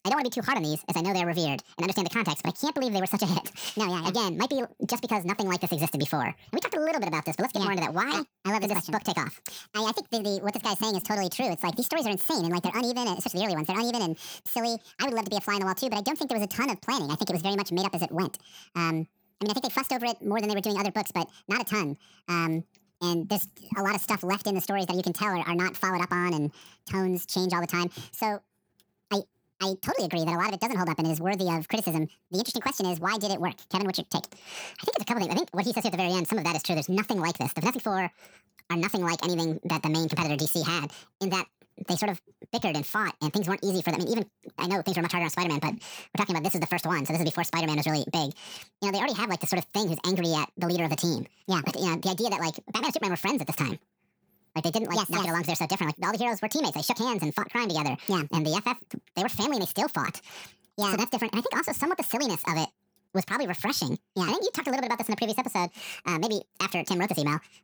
I don't want to be too hard on these as I know they're revered and understand the context, but I can't believe they were such a hit. No, yeah, yeah. Again, might be just because nothing like this existed before. And we talked a little bit about this, but let's get yeah. more into that. Why I, I love this did this question. book take off? I, I think the the what this guy is saying is totally true. It's like these stories are insane and like they're uneven, and, especially the early ones. They're uneven and silly. I would love to be a fly on the wall too, but I don't think there was a ton of planning. I think it was very much made up as it went. Um, I mean I think they fussed over it more than they were doing other books, but not a ton. Um, and there's a lot of stuff left in the stories that you can tell are not followed up on and – Tones change all the time, so I I totally agree that a lot of it doesn't hold up and it is worthy of criticism. The interesting question is why did it work, Kevin? What's your take? I think it's a couple of things. I think what he says here at the very end, some of that is true. There's nothing like this. The Fantastic Four are nothing like anything that the main competitor DC had in that they sort of bickered and fought and things weren't easy for them. I mean even I know things were much harder on Spider-Man, but we're talking about this is the first one, so this is before Spider-Man was really big. You know, they already have like the sort of thing who's angry at the leader of the team. Yeah, you know the idea that like Batman and Superman were friends at this time, like they didn't like yes, not yes. get along because they were so different. Like all the heroes were teammates; they shook hands and fought crime together. Yeah, and the FF they were family, and they still fought. Yeah. So that's different. And I think also, somewhat the silliness of it was probably refreshing. Yeah. I think you talked a little bit about this in a previous episode. uh, Maybe after Tim wrote this email,